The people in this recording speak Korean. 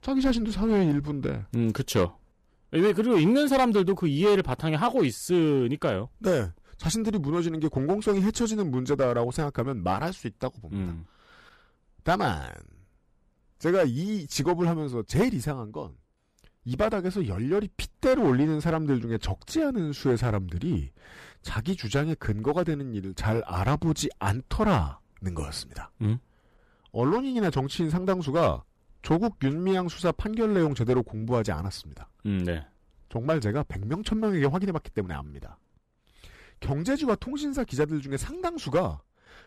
자기 자신도 사회의 일부인데. 음 그렇죠. 왜 그리고 읽는 사람들도 그 이해를 바탕에 하고 있으니까요. 네. 자신들이 무너지는 게 공공성이 해쳐지는 문제다라고 생각하면 말할 수 있다고 봅니다. 음. 다만 제가 이 직업을 하면서 제일 이상한 건이 바닥에서 열렬히 핏대로 올리는 사람들 중에 적지 않은 수의 사람들이 자기 주장의 근거가 되는 일을 잘 알아보지 않더라는 거였습니다. 음? 언론인이나 정치인 상당수가 조국 윤미향 수사 판결 내용 제대로 공부하지 않았습니다. 음, 네. 정말 제가 백명천 명에게 확인해봤기 때문에 압니다. 경제지와 통신사 기자들 중에 상당수가